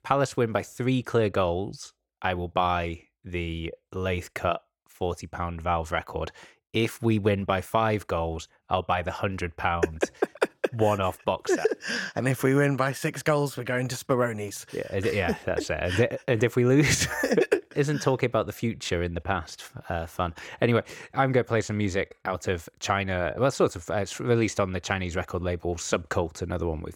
Palace win by three clear goals, I will buy the lathe cut 40 pound valve record. If we win by five goals, I'll buy the 100 pound one off boxer. And if we win by six goals, we're going to Spironi's. Yeah, yeah that's it. And if we lose. Isn't talking about the future in the past uh, fun? Anyway, I'm going to play some music out of China. Well, sort of, it's released on the Chinese record label Subcult, another one